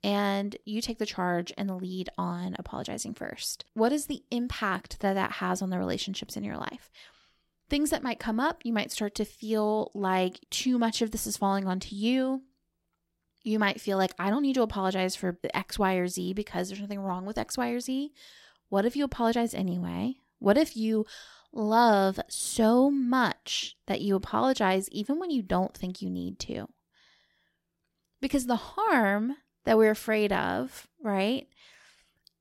And you take the charge and the lead on apologizing first. What is the impact that that has on the relationships in your life? Things that might come up, you might start to feel like too much of this is falling onto you. You might feel like, I don't need to apologize for the X, Y, or Z because there's nothing wrong with X, Y, or Z. What if you apologize anyway? What if you love so much that you apologize even when you don't think you need to? Because the harm. That we're afraid of, right?